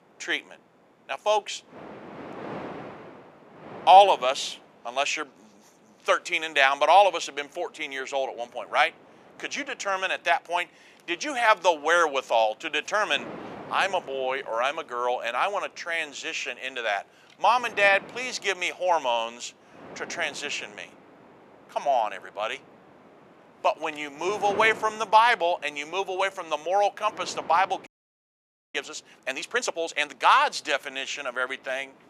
treatment. Now, folks, all of us, unless you're 13 and down, but all of us have been 14 years old at one point, right? Could you determine at that point, did you have the wherewithal to determine, I'm a boy or I'm a girl, and I want to transition into that? Mom and dad, please give me hormones to transition me. Come on, everybody. But when you move away from the Bible and you move away from the moral compass the Bible gives us, and these principles and God's definition of everything,